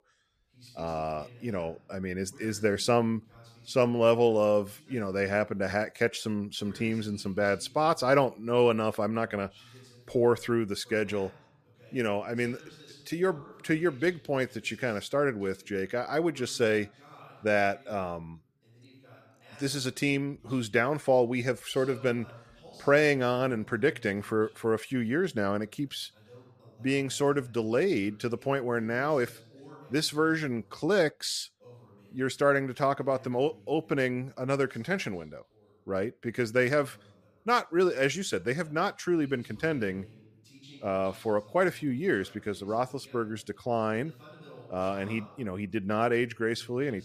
you know i mean is is there some some level of you know they happen to ha- catch some some teams in some bad spots i don't know enough i'm not gonna pour through the schedule you know i mean to your to your big point that you kind of started with jake I, I would just say that um this is a team whose downfall we have sort of been Preying on and predicting for for a few years now, and it keeps being sort of delayed to the point where now, if this version clicks, you're starting to talk about them o- opening another contention window, right? Because they have not really, as you said, they have not truly been contending uh, for a, quite a few years because the Roethlisberger's declined, uh, and he, you know, he did not age gracefully, and he